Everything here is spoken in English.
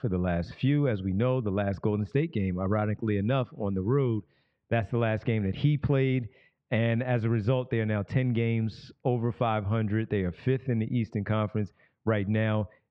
the last few as we know the last golden state game ironically enough on the road that's the last game that he played and as a result they're now 10 games over 500 they are fifth in the eastern conference right now